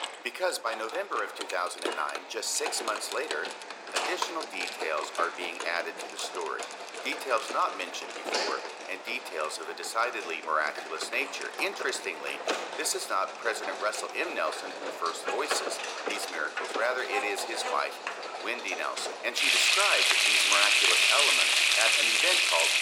Because by November of 2009, just six months later, additional details are being added to the story. Details not mentioned before and details of a decidedly miraculous nature. Interestingly, this is not President Russell M. Nelson who first voices these miracles. Rather, it is his wife, Wendy Nelson. And she described these miraculous elements at an event called